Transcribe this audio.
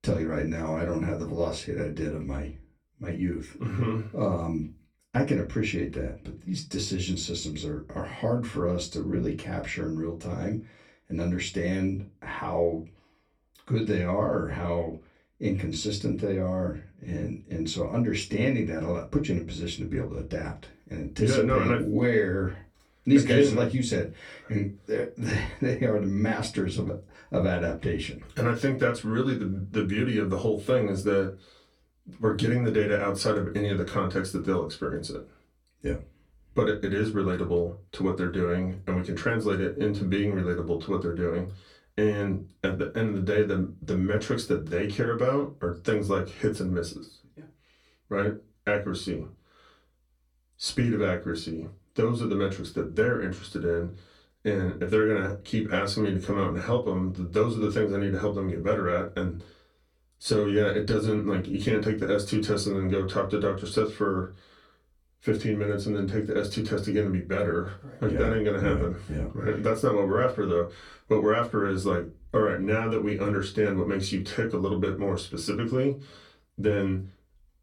tell you right now, I don't have the velocity that I did of my my youth. Mm-hmm. Um, I can appreciate that, but these decision systems are, are hard for us to really capture in real time and understand how good they are or how inconsistent they are. And and so understanding that will put you in a position to be able to adapt and anticipate yeah, no, and I... where these guys, like you said, they are the masters of, of adaptation. And I think that's really the, the beauty of the whole thing is that we're getting the data outside of any of the context that they'll experience it. Yeah. But it is relatable to what they're doing, and we can translate it into being relatable to what they're doing. And at the end of the day, the, the metrics that they care about are things like hits and misses, Yeah. right? Accuracy, speed of accuracy those are the metrics that they're interested in. And if they're going to keep asking me to come out and help them, th- those are the things I need to help them get better at. And so, yeah, it doesn't like, you can't take the S2 test and then go talk to Dr. Seth for 15 minutes and then take the S2 test again and be better. Like yeah, that ain't going to happen. Yeah, yeah. Right. That's not what we're after though. What we're after is like, all right, now that we understand what makes you tick a little bit more specifically, then